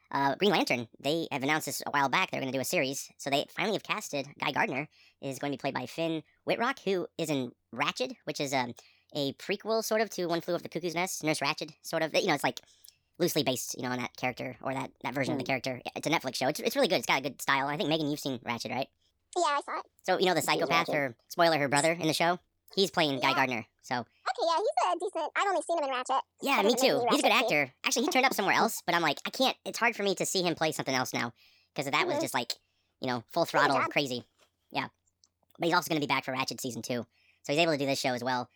Uh, Green Lantern. They have announced this a while back. They're going to do a series, so they finally have casted. Guy Gardner is going to be played by Finn Whitrock, who is in Ratchet, which is a um, a prequel sort of to one flew of the cuckoo's nest nurse ratchet sort of you know it's like loosely based you know on that character or that that version mm-hmm. of the character yeah, it's a netflix show it's, it's really good it's got a good style i think megan you've seen ratchet right yeah i saw it so you know the she psychopath or spoiler her brother in the show he's playing yeah. guy gardner so okay yeah he's a decent i've only seen him in ratchet yeah me too ratchet, he's a good actor Steve actually he turned up somewhere else but i'm like i can't it's hard for me to see him play something else now because that mm-hmm. was just like you know full throttle crazy yeah but he's also going to be back for ratchet season 2 so he's able to do this show as well